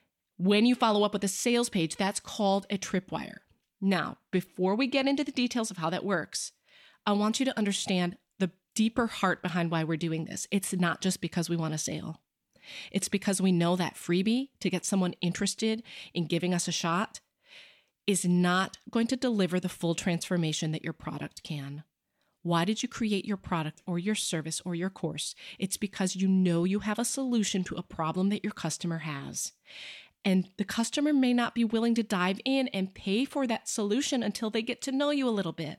When you follow up with a sales page, that's called a tripwire. Now, before we get into the details of how that works, I want you to understand the deeper heart behind why we're doing this. It's not just because we want a sale, it's because we know that freebie to get someone interested in giving us a shot is not going to deliver the full transformation that your product can. Why did you create your product or your service or your course? It's because you know you have a solution to a problem that your customer has. And the customer may not be willing to dive in and pay for that solution until they get to know you a little